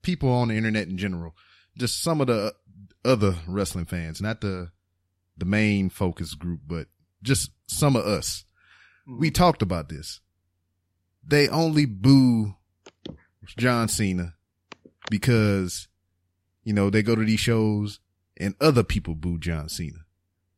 people on the internet in general, just some of the other wrestling fans, not the the main focus group, but just some of us, mm-hmm. we talked about this. They only boo. John Cena because you know they go to these shows and other people boo John Cena.